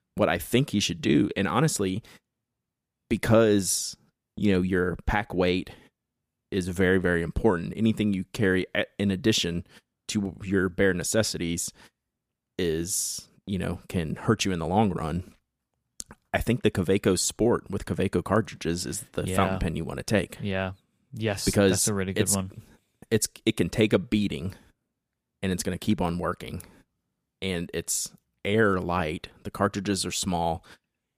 what I think he should do. And honestly, because you know your pack weight is very very important. Anything you carry in addition. To your bare necessities, is you know can hurt you in the long run. I think the Kaveko Sport with kaveco cartridges is the yeah. fountain pen you want to take. Yeah, yes, because that's a really good it's, one. It's it can take a beating, and it's going to keep on working. And it's air light. The cartridges are small.